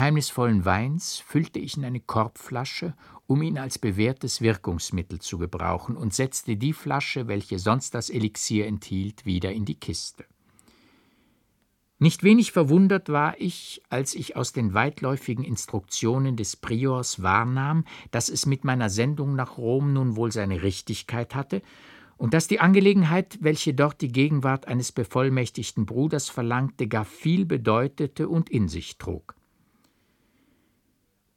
Weins füllte ich in eine Korbflasche, um ihn als bewährtes Wirkungsmittel zu gebrauchen, und setzte die Flasche, welche sonst das Elixier enthielt, wieder in die Kiste. Nicht wenig verwundert war ich, als ich aus den weitläufigen Instruktionen des Priors wahrnahm, dass es mit meiner Sendung nach Rom nun wohl seine Richtigkeit hatte, und dass die Angelegenheit, welche dort die Gegenwart eines bevollmächtigten Bruders verlangte, gar viel bedeutete und in sich trug.